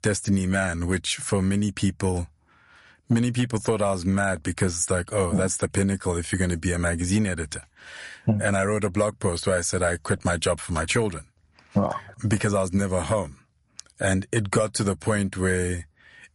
Destiny Man, which for many people, Many people thought I was mad because it's like, oh, that's the pinnacle if you're going to be a magazine editor. Mm-hmm. And I wrote a blog post where I said I quit my job for my children oh. because I was never home. And it got to the point where